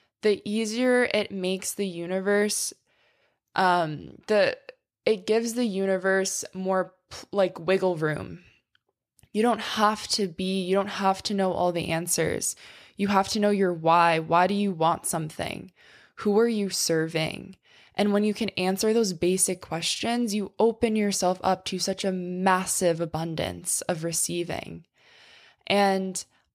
the easier it makes the universe um the it gives the universe more like wiggle room you don't have to be you don't have to know all the answers you have to know your why why do you want something who are you serving and when you can answer those basic questions you open yourself up to such a massive abundance of receiving and